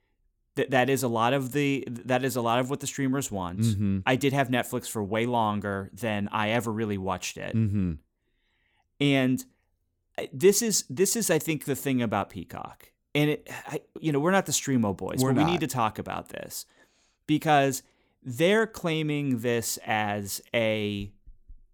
that that is a lot of the that is a lot of what the streamers want. Mm-hmm. I did have Netflix for way longer than I ever really watched it mm-hmm. and this is this is I think the thing about peacock, and it I, you know we're not the streamo boys but we need to talk about this because they're claiming this as a